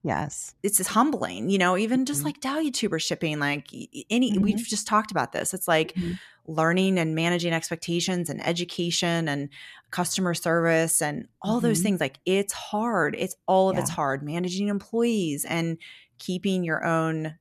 Yes. It's just humbling, you know, even mm-hmm. just like YouTuber shipping like any mm-hmm. we've just talked about this. It's like mm-hmm. Learning and managing expectations and education and customer service and all mm-hmm. those things like it's hard, it's all yeah. of it's hard managing employees and keeping your own